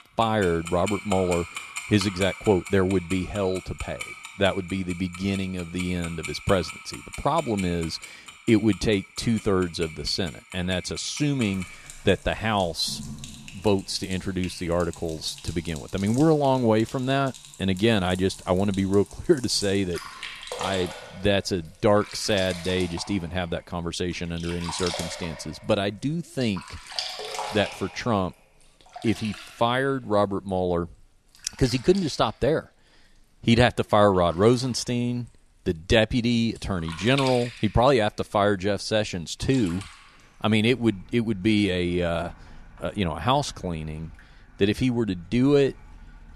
fired Robert Mueller, his exact quote, there would be hell to pay. That would be the beginning of the end of his presidency." The problem is. It would take two thirds of the Senate. And that's assuming that the House votes to introduce the articles to begin with. I mean, we're a long way from that. And again, I just I want to be real clear to say that I that's a dark, sad day just to even have that conversation under any circumstances. But I do think that for Trump, if he fired Robert Mueller, because he couldn't just stop there, he'd have to fire Rod Rosenstein. The Deputy Attorney General, he'd probably have to fire Jeff Sessions too. I mean, it would it would be a, uh, a you know a house cleaning that if he were to do it,